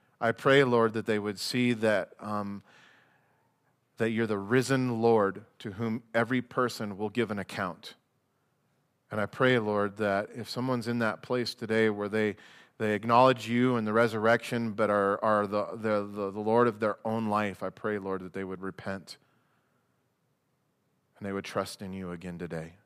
I pray, Lord, that they would see that, um, that you're the risen Lord to whom every person will give an account. And I pray, Lord, that if someone's in that place today where they, they acknowledge you and the resurrection but are, are the, the, the Lord of their own life, I pray, Lord, that they would repent and they would trust in you again today